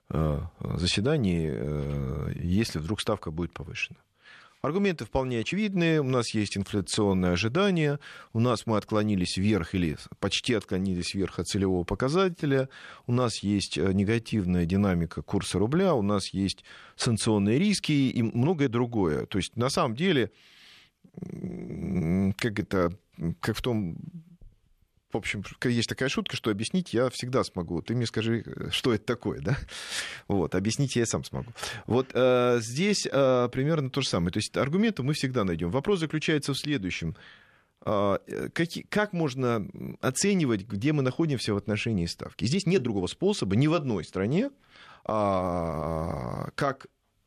заседании, если вдруг ставка будет повышена. Аргументы вполне очевидные. У нас есть инфляционные ожидания. У нас мы отклонились вверх или почти отклонились вверх от целевого показателя. У нас есть негативная динамика курса рубля. У нас есть санкционные риски и многое другое. То есть, на самом деле, как это как в том в общем, есть такая шутка, что объяснить я всегда смогу. Ты мне скажи, что это такое, да? Вот, объяснить я сам смогу. Вот здесь примерно то же самое. То есть аргументы мы всегда найдем. Вопрос заключается в следующем: как можно оценивать, где мы находимся в отношении ставки? Здесь нет другого способа ни в одной стране как